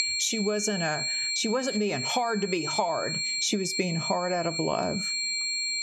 she wasn't a she wasn't being hard to be hard. She was being hard out of love.